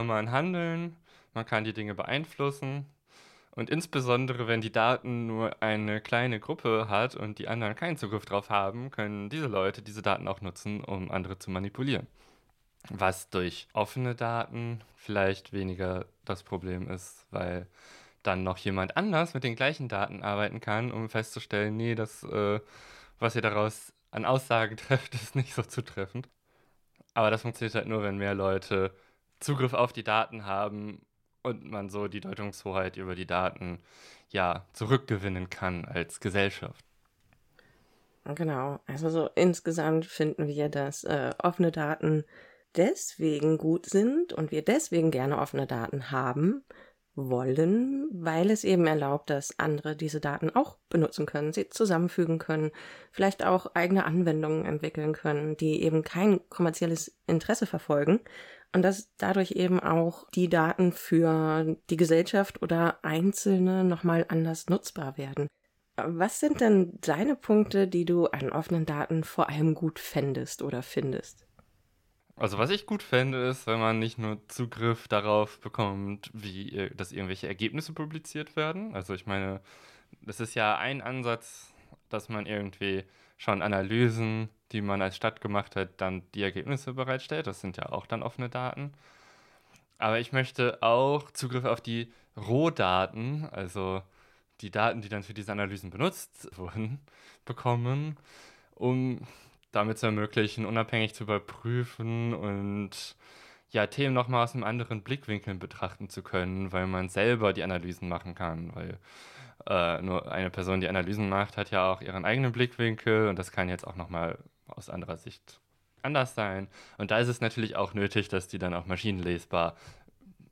man handeln, man kann die Dinge beeinflussen. Und insbesondere, wenn die Daten nur eine kleine Gruppe hat und die anderen keinen Zugriff darauf haben, können diese Leute diese Daten auch nutzen, um andere zu manipulieren. Was durch offene Daten vielleicht weniger das Problem ist, weil dann noch jemand anders mit den gleichen Daten arbeiten kann, um festzustellen, nee, das, äh, was ihr daraus an Aussagen trefft, ist nicht so zutreffend. Aber das funktioniert halt nur, wenn mehr Leute Zugriff auf die Daten haben und man so die Deutungshoheit über die Daten ja zurückgewinnen kann als Gesellschaft. Genau. Also, so insgesamt finden wir, dass äh, offene Daten deswegen gut sind und wir deswegen gerne offene Daten haben wollen, weil es eben erlaubt, dass andere diese Daten auch benutzen können, sie zusammenfügen können, vielleicht auch eigene Anwendungen entwickeln können, die eben kein kommerzielles Interesse verfolgen und dass dadurch eben auch die Daten für die Gesellschaft oder Einzelne nochmal anders nutzbar werden. Was sind denn deine Punkte, die du an offenen Daten vor allem gut fändest oder findest? Also was ich gut fände, ist, wenn man nicht nur Zugriff darauf bekommt, wie, dass irgendwelche Ergebnisse publiziert werden. Also ich meine, das ist ja ein Ansatz, dass man irgendwie schon Analysen, die man als Stadt gemacht hat, dann die Ergebnisse bereitstellt. Das sind ja auch dann offene Daten. Aber ich möchte auch Zugriff auf die Rohdaten, also die Daten, die dann für diese Analysen benutzt wurden, bekommen, um... Damit zu ermöglichen, unabhängig zu überprüfen und ja, Themen nochmal aus einem anderen Blickwinkel betrachten zu können, weil man selber die Analysen machen kann. Weil äh, nur eine Person, die Analysen macht, hat ja auch ihren eigenen Blickwinkel und das kann jetzt auch nochmal aus anderer Sicht anders sein. Und da ist es natürlich auch nötig, dass die dann auch maschinenlesbar